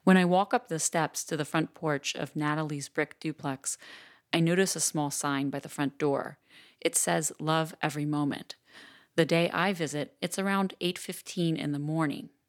When I walk up the steps to the front porch of Natalie's brick duplex, I notice a small sign by the front door. It says Love Every Moment. The day I visit, it's around 8:15 in the morning.